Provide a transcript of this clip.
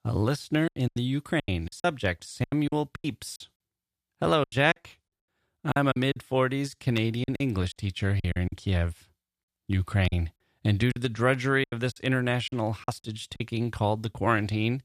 a listener in the Ukraine subject Samuel Peeps. Hello, Jack i am a mid forties canadian english teacher here in kiev ukraine and due to the drudgery of this international hostage taking called the quarantine